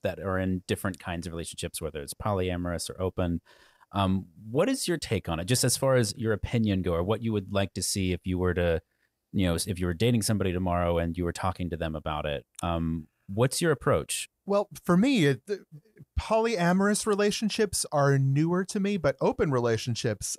that are in different kinds of relationships whether it's polyamorous or open um, what is your take on it just as far as your opinion go or what you would like to see if you were to you know, if you were dating somebody tomorrow and you were talking to them about it, um, what's your approach? Well, for me, polyamorous relationships are newer to me, but open relationships,